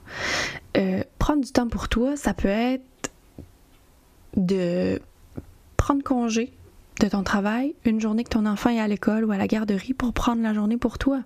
Euh, prendre du temps pour toi, ça peut être de prendre congé de ton travail une journée que ton enfant est à l'école ou à la garderie pour prendre la journée pour toi.